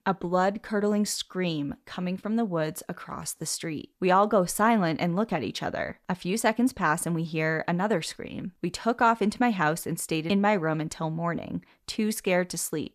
a, a blood curdling scream coming from the woods across the street. We all go silent and look at each other. A few seconds pass, and we hear another scream. We took off into my house and stayed in my room until morning, too scared to sleep.